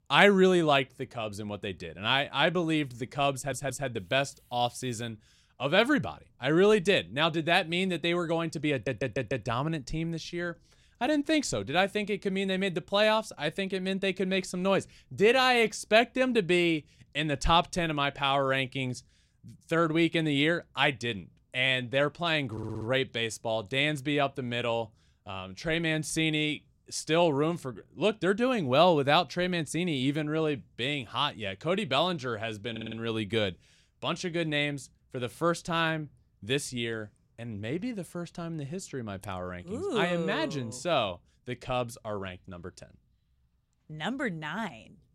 I really liked the Cubs and what they did. And I, I believed the Cubs had the best offseason of everybody. I really did. Now, did that mean that they were going to be a dominant team this year? I didn't think so. Did I think it could mean they made the playoffs? I think it meant they could make some noise. Did I expect them to be. In the top 10 of my power rankings, third week in the year, I didn't. And they're playing great baseball. Dansby up the middle. Um, Trey Mancini, still room for. Look, they're doing well without Trey Mancini even really being hot yet. Cody Bellinger has been really good. Bunch of good names for the first time this year, and maybe the first time in the history of my power rankings. Ooh. I imagine so. The Cubs are ranked number 10. Number